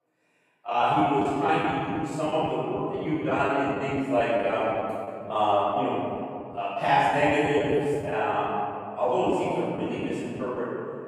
he was trying to use some of the work that you've done in things like um, uh, you know uh, past negatives, um, although he seems to really misinterpret